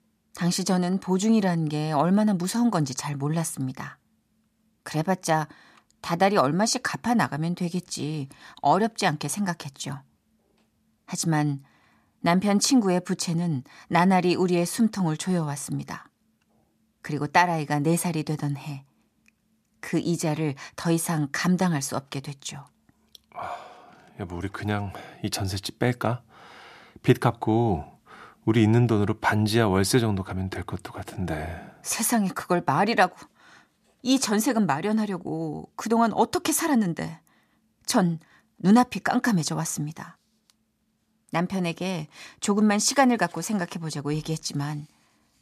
당시 저는 보증이라는 게 얼마나 무서운 건지 잘 몰랐습니다 그래봤자 다달이 얼마씩 갚아 나가면 되겠지 어렵지 않게 생각했죠 하지만 남편 친구의 부채는 나날이 우리의 숨통을 조여왔습니다 그리고 딸아이가 네 살이 되던 해그 이자를 더 이상 감당할 수 없게 됐죠. 야뭐 우리 그냥 이 전셋집 뺄까? 빚 갚고 우리 있는 돈으로 반지하 월세 정도 가면 될 것도 같은데 세상에 그걸 말이라고 이전세금 마련하려고 그동안 어떻게 살았는데 전 눈앞이 깜깜해져 왔습니다. 남편에게 조금만 시간을 갖고 생각해보자고 얘기했지만